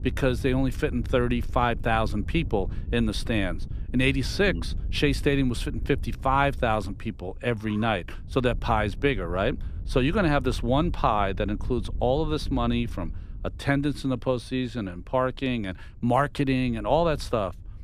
Because they only fit in thirty-five thousand people in the stands. In '86, mm-hmm. Shea Stadium was fitting fifty-five thousand people every night, so that pie is bigger, right? So you're going to have this one pie that includes all of this money from attendance in the postseason, and parking, and marketing, and all that stuff.